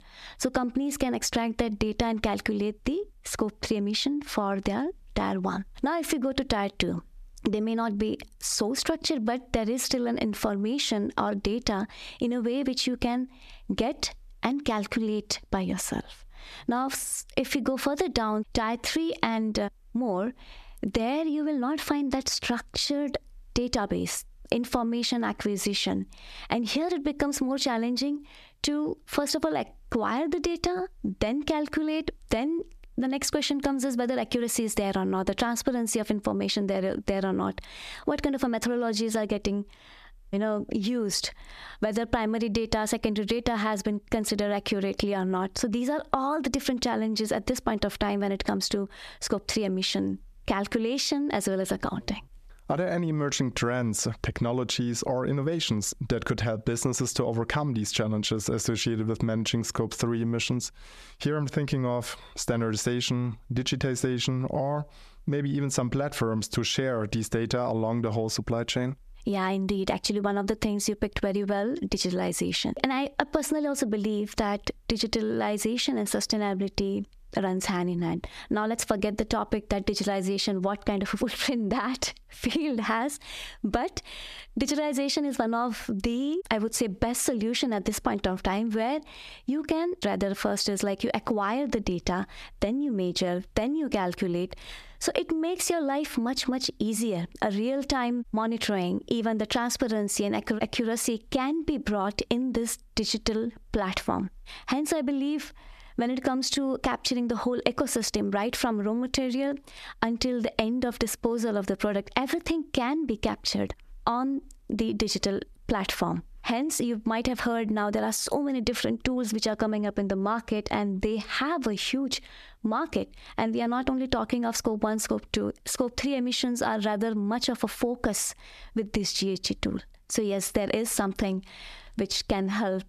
so companies can extract that data and calculate the scope 3 emission for their tier 1 now if you go to tier 2 they may not be so structured but there is still an information or data in a way which you can get and calculate by yourself now if you go further down tie 3 and more there you will not find that structured database information acquisition and here it becomes more challenging to first of all acquire the data then calculate then the next question comes is whether accuracy is there or not the transparency of information there, there or not what kind of a methodologies are getting you know used whether primary data, secondary data has been considered accurately or not. So, these are all the different challenges at this point of time when it comes to scope 3 emission calculation as well as accounting. Are there any emerging trends, technologies, or innovations that could help businesses to overcome these challenges associated with managing scope 3 emissions? Here, I'm thinking of standardization, digitization, or maybe even some platforms to share these data along the whole supply chain. Yeah indeed actually one of the things you picked very well digitalization and i personally also believe that digitalization and sustainability runs hand in hand now let's forget the topic that digitalization what kind of a footprint that field has but digitalization is one of the i would say best solution at this point of time where you can rather first is like you acquire the data then you major then you calculate so, it makes your life much, much easier. A real time monitoring, even the transparency and accuracy can be brought in this digital platform. Hence, I believe when it comes to capturing the whole ecosystem, right from raw material until the end of disposal of the product, everything can be captured on the digital platform. Hence, you might have heard now there are so many different tools which are coming up in the market and they have a huge Market, and we are not only talking of scope one, scope two, scope three emissions are rather much of a focus with this GHG tool. So yes, there is something which can help